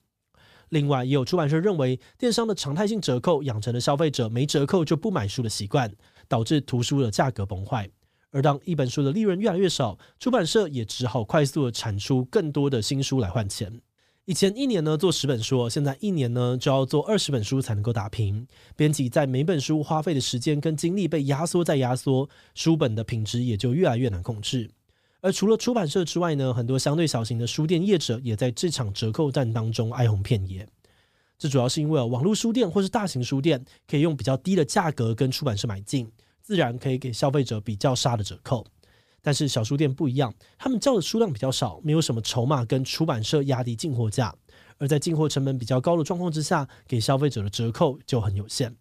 另外，也有出版社认为，电商的常态性折扣养成了消费者没折扣就不买书的习惯，导致图书的价格崩坏。而当一本书的利润越来越少，出版社也只好快速地产出更多的新书来换钱。以前一年呢做十本书，现在一年呢就要做二十本书才能够打平。编辑在每本书花费的时间跟精力被压缩再压缩，书本的品质也就越来越难控制。而除了出版社之外呢，很多相对小型的书店业者也在这场折扣战当中哀鸿遍野。这主要是因为啊，网络书店或是大型书店可以用比较低的价格跟出版社买进，自然可以给消费者比较杀的折扣。但是小书店不一样，他们叫的数量比较少，没有什么筹码跟出版社压低进货价，而在进货成本比较高的状况之下，给消费者的折扣就很有限